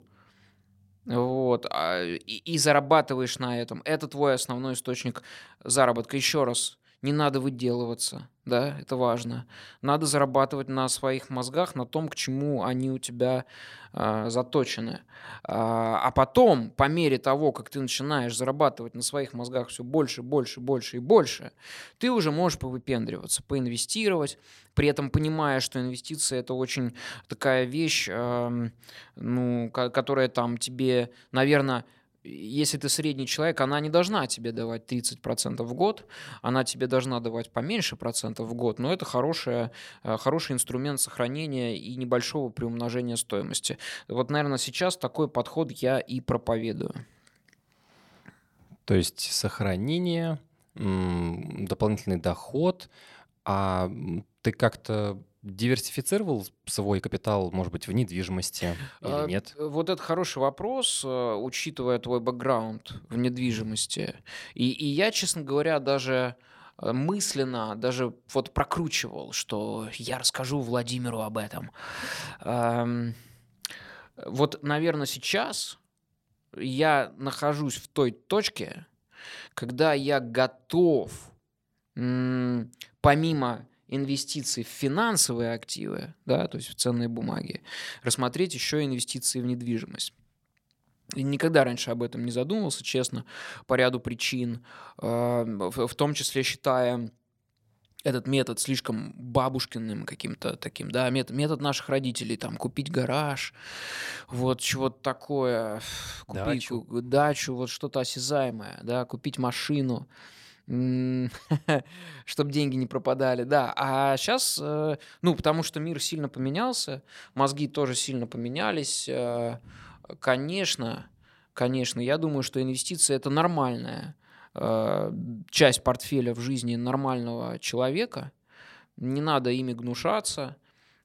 вот и, и зарабатываешь на этом. Это твой основной источник заработка. Еще раз. Не надо выделываться, да, это важно. Надо зарабатывать на своих мозгах, на том, к чему они у тебя э, заточены. А потом, по мере того, как ты начинаешь зарабатывать на своих мозгах все больше больше, больше и больше, ты уже можешь повыпендриваться, поинвестировать, при этом понимая, что инвестиция ⁇ это очень такая вещь, э, ну, которая там тебе, наверное, если ты средний человек, она не должна тебе давать 30% в год, она тебе должна давать поменьше процентов в год, но это хорошая, хороший инструмент сохранения и небольшого приумножения стоимости. Вот, наверное, сейчас такой подход я и проповедую. То есть сохранение, дополнительный доход, а ты как-то... Диверсифицировал свой капитал, может быть, в недвижимости или а, нет? Вот это хороший вопрос, учитывая твой бэкграунд в недвижимости. И, и я, честно говоря, даже мысленно, даже вот прокручивал, что я расскажу Владимиру об этом. А, вот, наверное, сейчас я нахожусь в той точке, когда я готов м- помимо. Инвестиции в финансовые активы, да, то есть в ценные бумаги, рассмотреть еще и инвестиции в недвижимость. И никогда раньше об этом не задумывался, честно, по ряду причин, в том числе считая этот метод слишком бабушкиным, каким-то таким, да, метод наших родителей там купить гараж, вот чего-то такое, купить ку- дачу, вот что-то осязаемое, да, купить машину. чтобы деньги не пропадали, да. А сейчас, ну, потому что мир сильно поменялся, мозги тоже сильно поменялись, конечно, конечно, я думаю, что инвестиции это нормальная часть портфеля в жизни нормального человека. Не надо ими гнушаться,